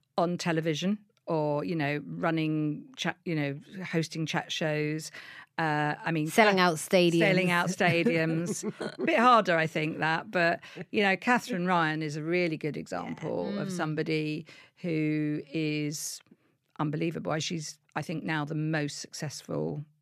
on television or, you know, running, chat, you know, hosting chat shows. Uh, I mean, selling out stadiums. Selling out stadiums. a bit harder, I think that. But, you know, Catherine Ryan is a really good example yeah. mm. of somebody who is unbelievable. She's, I think, now the most successful